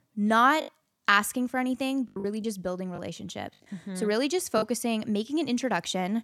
not asking for anything but really just building relationships mm-hmm. so really just focusing making an introduction